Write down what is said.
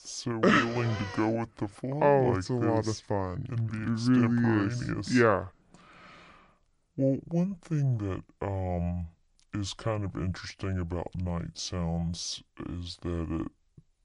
so willing to go with the flow. Oh, like it's a this lot of fun and be extemporaneous. Really yeah. Well, one thing that um, is kind of interesting about night sounds is that it,